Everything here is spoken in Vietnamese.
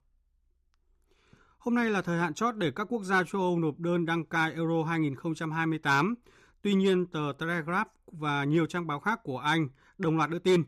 Hôm nay là thời hạn chót để các quốc gia châu Âu nộp đơn đăng cai Euro 2028. Tuy nhiên tờ Telegraph và nhiều trang báo khác của Anh đồng loạt đưa tin,